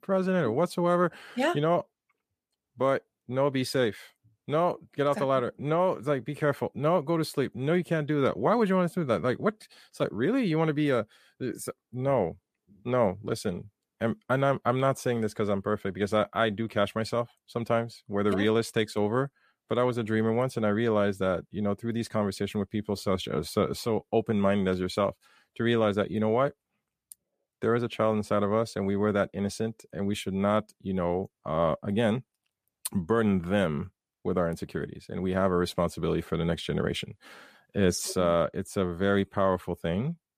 president or whatsoever. Yeah, you know. But no, be safe. No, get off the ladder. No, it's like be careful. No, go to sleep. No, you can't do that. Why would you want to do that? Like, what? It's like, really? You want to be a no, no, listen. And, and I'm, I'm not saying this because I'm perfect, because I, I do catch myself sometimes where the realist takes over. But I was a dreamer once and I realized that, you know, through these conversations with people such as uh, so, so open minded as yourself, to realize that, you know what? There is a child inside of us and we were that innocent and we should not, you know, uh, again, burden them. With our insecurities, and we have a responsibility for the next generation. It's uh, it's a very powerful thing,